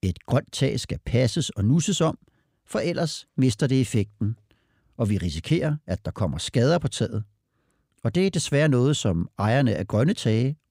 Et grønt tag skal passes og nusses om, for ellers mister det effekten, og vi risikerer, at der kommer skader på taget. Og det er desværre noget, som ejerne af grønne tage